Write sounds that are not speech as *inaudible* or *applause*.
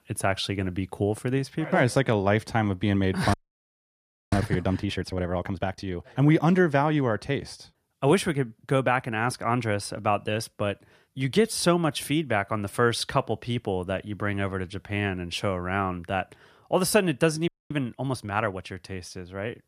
it's actually going to be cool for these people. Right. It's like a lifetime of being made fun of for your *laughs* dumb t shirts or whatever, all comes back to you. And we undervalue our taste. I wish we could go back and ask Andres about this, but you get so much feedback on the first couple people that you bring over to Japan and show around that all of a sudden it doesn't even almost matter what your taste is, right?